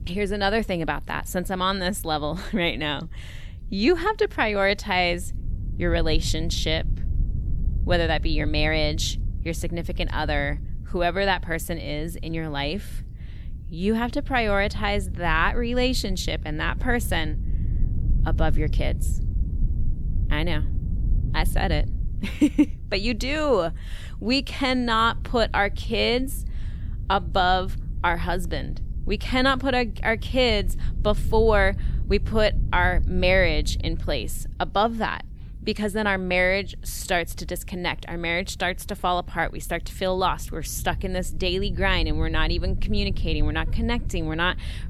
Here's another thing about that. Since I'm on this level right now, you have to prioritize your relationship, whether that be your marriage, your significant other, whoever that person is in your life. You have to prioritize that relationship and that person above your kids. I know. I said it. But you do. We cannot put our kids above our husband. We cannot put our, our kids before we put our marriage in place above that because then our marriage starts to disconnect. Our marriage starts to fall apart. We start to feel lost. We're stuck in this daily grind and we're not even communicating. We're not connecting. We're not